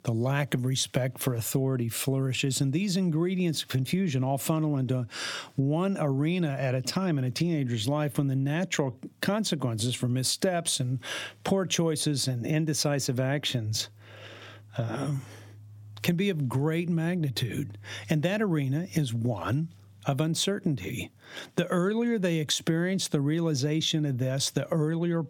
The lack of respect for authority flourishes. And these ingredients of confusion all funnel into one arena at a time in a teenager's life when the natural consequences for missteps and Poor choices and indecisive actions uh, can be of great magnitude. And that arena is one of uncertainty. The earlier they experience the realization of this, the earlier